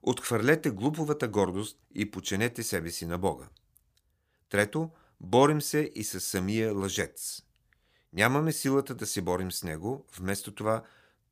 отхвърлете глуповата гордост и поченете себе си на Бога. Трето, борим се и със самия лъжец. Нямаме силата да се си борим с него, вместо това